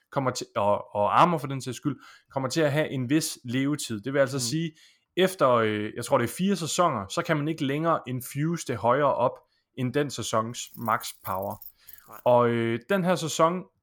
kommer til og, og armer for den skyld, kommer til at have en vis levetid. Det vil altså mm. sige efter øh, jeg tror det er fire sæsoner, så kan man ikke længere infuse det højere op end den sæsons max power. Og øh, den her sæson,